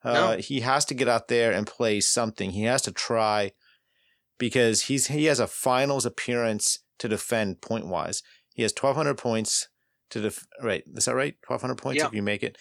no. he has to get out there and play something he has to try because he's he has a finals appearance to defend point wise he has 1200 points to def- right, is that right? Twelve hundred points yeah. if you make it.